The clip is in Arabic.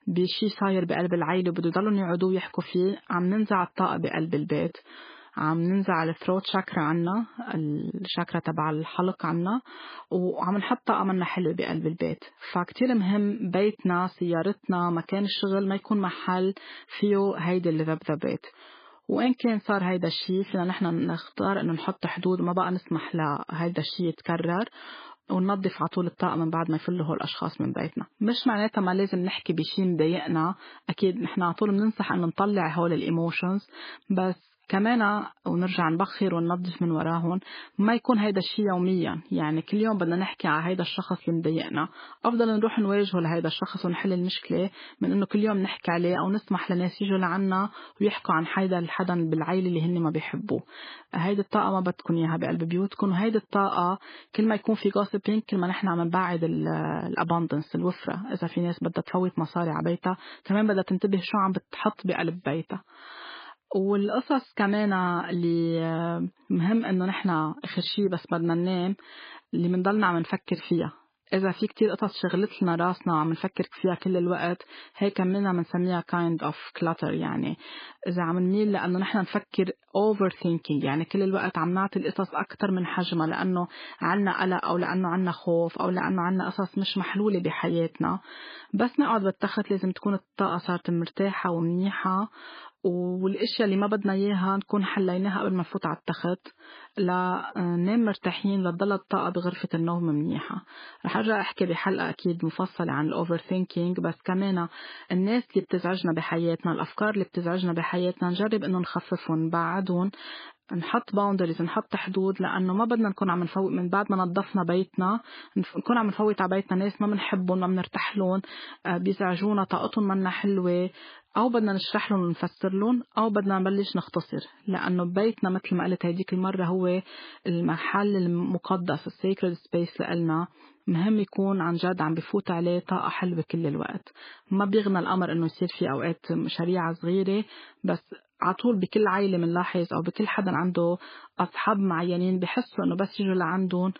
بشي صاير بقلب العيلة وبدوا يضلوا يقعدوا يحكوا فيه عم ننزع الطاقة بقلب البيت عم ننزع على ثروت شاكرا عنا الشاكرا تبع الحلق عنا وعم نحطها أمنا حلوة بقلب البيت فكتير مهم بيتنا سيارتنا مكان الشغل ما يكون محل فيه هيدي اللي وين وإن كان صار هيدا الشيء فينا نحن نختار إنه نحط حدود وما بقى نسمح لهيدا الشيء يتكرر وننظف على طول الطاقة من بعد ما يفلوا هول الأشخاص من بيتنا، مش معناتها ما لازم نحكي بشيء مضايقنا، أكيد نحن على طول بننصح إنه نطلع هول الإيموشنز، بس كمان ونرجع نبخر وننظف من وراهم، ما يكون هيدا الشيء يومياً، يعني كل يوم بدنا نحكي على هيدا الشخص اللي مضايقنا، أفضل نروح نواجهه لهيدا الشخص ونحل المشكلة من إنه كل يوم نحكي عليه أو نسمح لناس يجوا لعنا ويحكوا عن هيدا الحدا بالعيلة اللي هن ما بيحبوه، هيدي الطاقة ما بدكم إياها بقلب بيوتكم، وهيدي الطاقة كل ما يكون في كل ما نحن عم نبعد الاباندنس الوفره اذا في ناس بدها تفوت مصاري على كمان بدها تنتبه شو عم بتحط بقلب بيتها والقصص كمان اللي مهم انه نحن اخر شيء بس بدنا ننام اللي بنضلنا عم نفكر فيها إذا في كتير قصص شغلت لنا راسنا وعم نفكر فيها كل الوقت هيك منا بنسميها من kind of clutter يعني إذا عم نميل لأنه نحن نفكر overthinking يعني كل الوقت عم نعطي القصص أكتر من حجمها لأنه عنا قلق أو لأنه عنا خوف أو لأنه عنا قصص مش محلولة بحياتنا بس نقعد بالتخت لازم تكون الطاقة صارت مرتاحة ومنيحة والاشياء اللي ما بدنا اياها نكون حليناها قبل ما نفوت على التخت لننام مرتاحين لتضل الطاقه بغرفه النوم منيحه رح ارجع احكي بحلقه اكيد مفصله عن الاوفر ثينكينج بس كمان الناس اللي بتزعجنا بحياتنا الافكار اللي بتزعجنا بحياتنا نجرب انه نخففهم نبعدهم نحط باوندريز نحط حدود لانه ما بدنا نكون عم نفوق من بعد ما نظفنا بيتنا نكون عم نفوت على بيتنا ناس ما بنحبهم ما بنرتاح لهم بيزعجونا طاقتهم منا حلوه او بدنا نشرح لهم ونفسر لهم او بدنا نبلش نختصر لانه بيتنا مثل ما قلت هيديك المره هو المحل المقدس السيكرد سبيس لالنا مهم يكون عن جد عم بفوت عليه طاقه حلوه كل الوقت ما بيغنى الامر انه يصير في اوقات مشاريع صغيره بس على طول بكل عائله بنلاحظ او بكل حدا عنده اصحاب معينين بيحسوا انه بس يجوا لعندهم